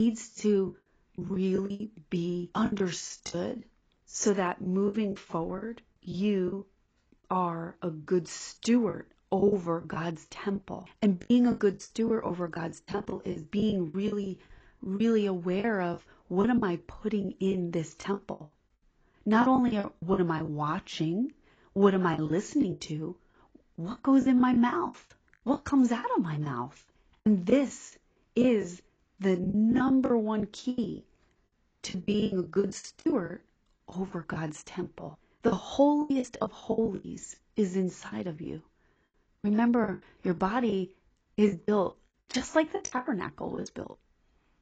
to. Really be understood so that moving forward, you are a good steward over God's temple. And being a good steward over God's temple is being really, really aware of what am I putting in this temple? Not only are, what am I watching, what am I listening to, what goes in my mouth, what comes out of my mouth. And this is. The number one key to being a good steward over God's temple. The holiest of holies is inside of you. Remember, your body is built just like the tabernacle was built.